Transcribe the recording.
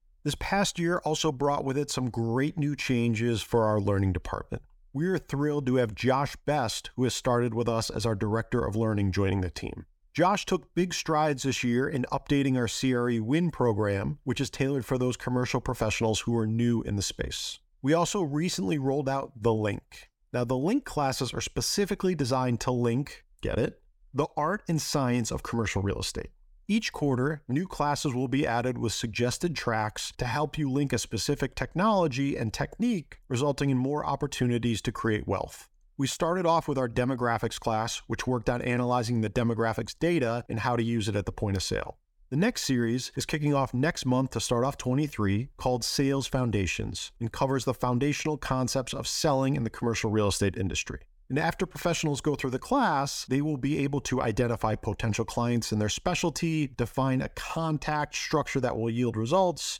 This past year also brought with it some great new changes for our learning department. We are thrilled to have Josh Best, who has started with us as our Director of Learning, joining the team. Josh took big strides this year in updating our CRE WIN program, which is tailored for those commercial professionals who are new in the space. We also recently rolled out The Link. Now, The Link classes are specifically designed to link, get it? The art and science of commercial real estate. Each quarter, new classes will be added with suggested tracks to help you link a specific technology and technique, resulting in more opportunities to create wealth. We started off with our demographics class, which worked on analyzing the demographics data and how to use it at the point of sale. The next series is kicking off next month to start off 23, called Sales Foundations, and covers the foundational concepts of selling in the commercial real estate industry. And after professionals go through the class, they will be able to identify potential clients in their specialty, define a contact structure that will yield results,